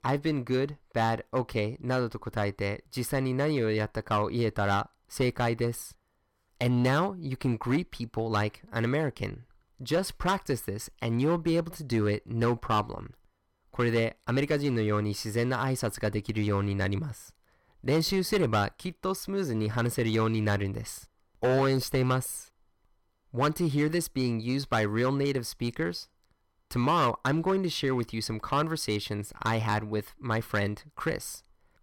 I've been good, bad, okay, nada to ietara, And now you can greet people like an American. Just practice this and you'll be able to do it no problem. これでアメリカ人のように自然な挨拶ができるようになります。練習すればきっとスムーズに話せるようになるんです。応援しています。Want to hear this being used by real native speakers? Tomorrow, I'm going to share with you some conversations I had with my friend Chris.